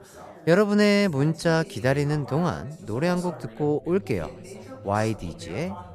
여러분의 문자 기다리는 동안 노래 한곡 듣고 올게요. YDG의